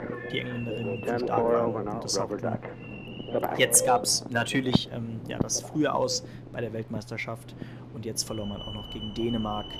die Engländerinnen, zu stark waren und das auch nun. Jetzt gab es natürlich ähm, ja, das Frühe aus bei der Weltmeisterschaft. Und jetzt verlor man auch noch gegen Dänemark